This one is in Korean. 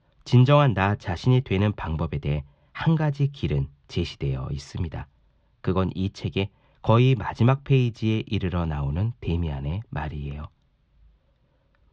진정한 나 자신이 되는 방법에 대해 한 가지 길은 제시되어 있습니다. 그건 이 책의 거의 마지막 페이지에 이르러 나오는 데미안의 말이에요.